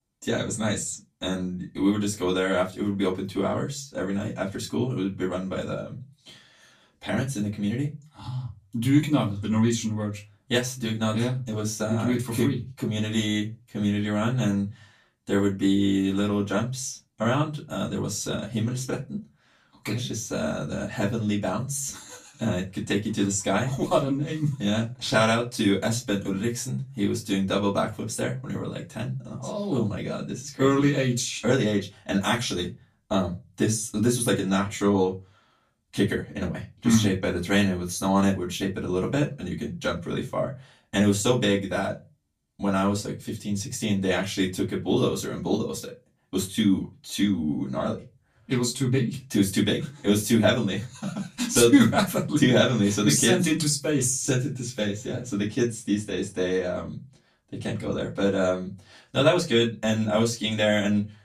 yeah, it was nice. And we would just go there after it would be open two hours every night after school. It would be run by the parents in the community. Ah, Dugnad, the Norwegian word. Yes, Dugnad. Yeah. It was uh, do it for co- free. Community, community run, and there would be little jumps. Around, uh, there was uh, Himmelsbretten, okay. which is uh, the heavenly bounce. Uh, it could take you to the sky. what a name. Yeah. Shout out to Espen Ulrichsen. He was doing double backflips there when we were like 10. And I was oh, like, oh my God, this is crazy. Early age. Early age. And actually, um, this this was like a natural kicker in a way, just mm. shaped by the train. It would snow on it. it, would shape it a little bit, and you could jump really far. And it was so big that when I was like 15, 16, they actually took a bulldozer and bulldozed it. Was too too gnarly. It was too big. It was too big. It was too, heavenly. so, too heavenly. Too heavenly. So the kids sent into space. Sent into space. Yeah. So the kids these days they um they can't go there. But um no, that was good. And I was skiing there, and